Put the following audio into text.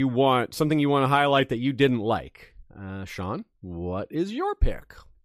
want something you want to highlight that you didn't like. Uh Sean, what is your pick?